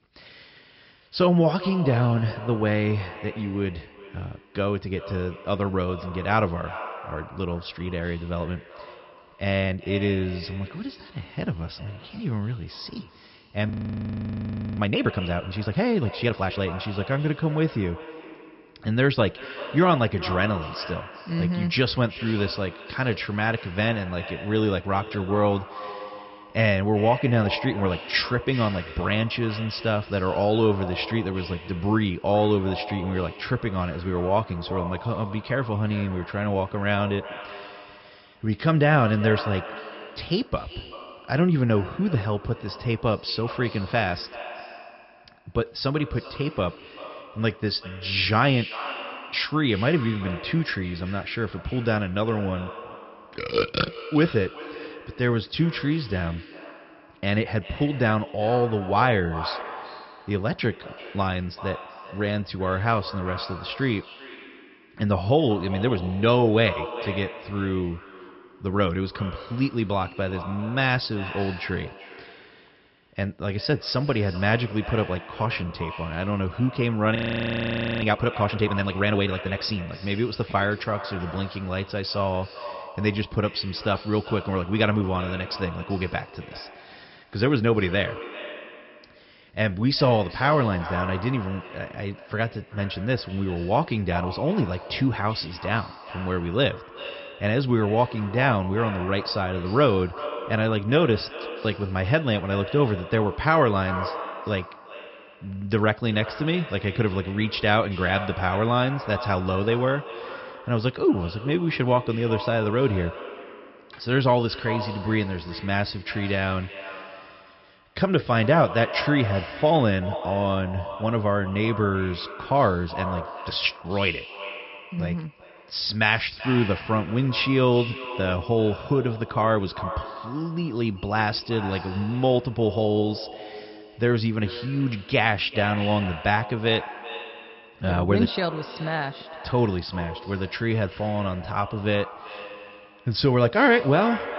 So I'm walking down the way that you would uh, go to get to other roads and get out of our, our little street area development. And it is, I'm like, what is that ahead of us? I'm like, you can't even really see. And my neighbor comes out and she's like, hey, like she had a flashlight and she's like, I'm going to come with you. And there's like you're on like adrenaline still, mm-hmm. like you just went through this like kind of traumatic event and like it really like rocked your world. And we're walking down the street and we're like tripping on like branches and stuff that are all over the street. There was like debris all over the street and we were like tripping on it as we were walking. So I'm like, oh, be careful, honey. And we were trying to walk around it. We come down and there's like tape up. I don't even know who the hell put this tape up so freaking fast, but somebody put tape up. And like this giant tree it might have even been two trees i'm not sure if it pulled down another one with it but there was two trees down and it had pulled down all the wires the electric lines that ran to our house and the rest of the street and the whole i mean there was no way to get through the road it was completely blocked by this massive old tree and like I said, somebody had magically put up like caution tape on it. I don't know who came running out, put up caution tape, and then like ran away to like the next scene. Like maybe it was the fire trucks or the blinking lights I saw. And they just put up some stuff real quick. And we're like, we got to move on to the next thing. Like we'll get back to this because there was nobody there. And we saw all the power lines down. I didn't even, I forgot to mention this. When we were walking down, it was only like two houses down from where we lived. And as we were walking down, we were on the right side of the road and i like noticed like with my headlamp when i looked over that there were power lines like directly next to me like i could have like reached out and grabbed the power lines that's how low they were and i was like oh i was like maybe we should walk on the other side of the road here so there's all this crazy debris and there's this massive tree down come to find out that tree had fallen on one of our neighbors cars and like destroyed it mm-hmm. like Smashed through the front windshield. The whole hood of the car was completely blasted, like multiple holes. There was even a huge gash down along the back of it. Uh, where windshield the windshield was smashed, totally smashed. Where the tree had fallen on top of it. And so we're like, "All right, well,